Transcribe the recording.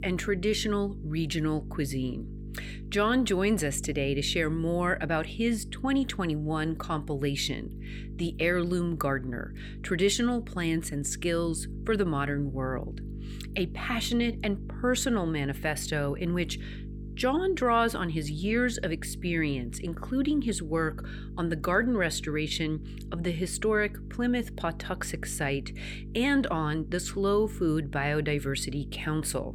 and traditional regional cuisine. John joins us today to share more about his 2021 compilation, The Heirloom Gardener Traditional Plants and Skills for the Modern World. A passionate and personal manifesto in which John draws on his years of experience, including his work on the garden restoration of the historic Plymouth Potuxic site and on the Slow Food Biodiversity Council.